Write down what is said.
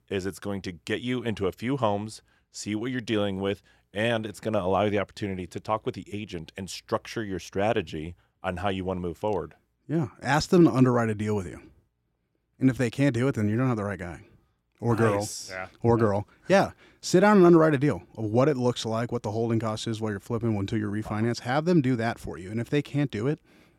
is it's going to get you into a few homes, see what you're dealing with, and it's going to allow you the opportunity to talk with the agent and structure your strategy on how you want to move forward. Yeah, ask them to underwrite a deal with you. And if they can't do it, then you don't have the right guy or, nice. girl, yeah. or yeah. girl. Yeah, sit down and underwrite a deal of what it looks like, what the holding cost is while you're flipping, until you uh-huh. refinance. Have them do that for you. And if they can't do it,